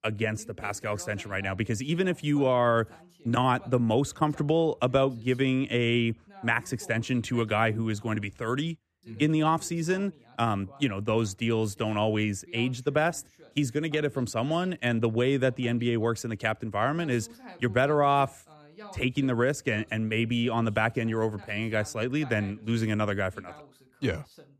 against the Pascal extension right now. Because even if you are not the most comfortable about giving a max extension to a guy who is going to be 30 mm-hmm. in the offseason, um, you know, those deals don't always age the best. He's going to get it from someone. And the way that the NBA works in the capped environment is you're better off. Taking the risk, and, and maybe on the back end, you're overpaying a guy slightly than losing another guy for nothing. Yeah. Uh,